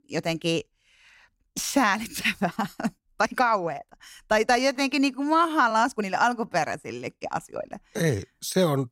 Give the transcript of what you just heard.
jotenkin säälitävää tai kauheaa? Tai, tai jotenkin niin maha lasku niille alkuperäisillekin asioille? Ei, se on,